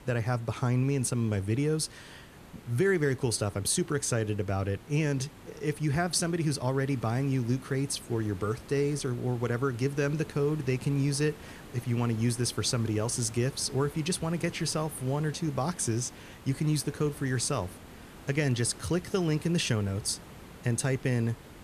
that I have behind me in some of my videos very very cool stuff i'm super excited about it and if you have somebody who's already buying you loot crates for your birthdays or, or whatever give them the code they can use it if you want to use this for somebody else's gifts or if you just want to get yourself one or two boxes you can use the code for yourself again just click the link in the show notes and type in